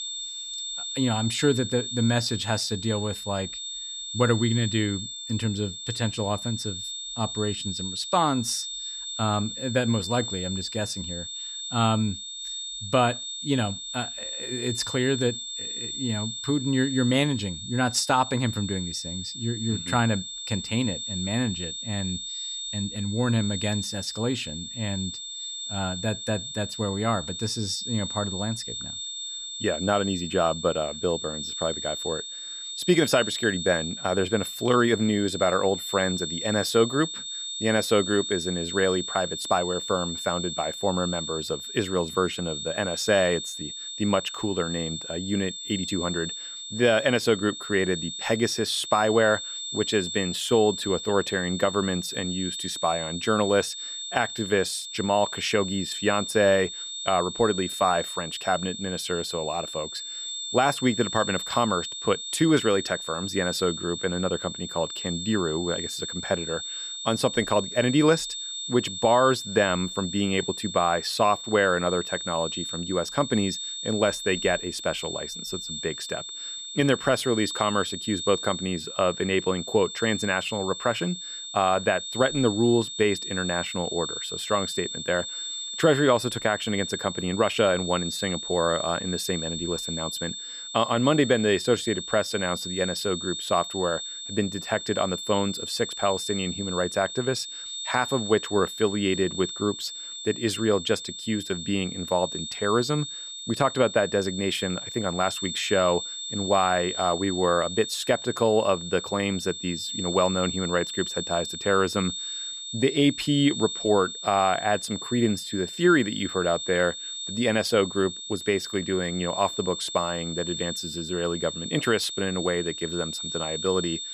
you know i'm sure that the the message has to deal with like what are we going to do in terms of potential offensive operations and response um that most likely i'm just guessing here um but you know, uh, it's clear that you know Putin. You're you're managing. You're not stopping him from doing these things. You're you're mm-hmm. trying to contain it and manage it and and and warn him against escalation. And uh, that that that's where we are. But this is you know part of the landscape now. Yeah, not an easy job. But uh, Bill Burns is probably the guy for it. Speaking of cybersecurity, Ben, uh, there's been a flurry of news about our old friends at the NSO Group. The NSO Group is an Israeli private spyware firm founded by former members of Israel's version of the NSA. It's the, the much cooler named uh, Unit 8200. The NSO Group created the Pegasus spyware, which has been sold to authoritarian governments and used to spy on journalists, activists, Jamal Khashoggi's fiance, uh, reportedly five French cabinet ministers, so a lot of folks last week the department of commerce put two israeli tech firms the nso group and another company called kandiru i guess is a competitor on something called the entity list which bars them from being able to buy software and other technology from u.s companies unless they get a special license so it's a big step in their press release commerce accused both companies of enabling quote transnational repression uh, that threaten the rules-based international order so strong statement there Treasury also took action against a company in Russia and one in Singapore uh, in the same entity list announcement. Uh, on Monday, Ben, the Associated Press announced that the NSO Group software had been detected on the phones of six Palestinian human rights activists, half of which were affiliated with groups that Israel just accused of being involved in terrorism. We talked about that designation, I think, on last week's show and why uh, we were a bit skeptical of the claims that these you know, well known human rights groups had ties to terrorism. The AP report uh, adds some credence to the theory that you've heard out there that the NSO group was basically doing, you know, off the book spying that advances Israeli government interests, but in a way that gives them some deniability.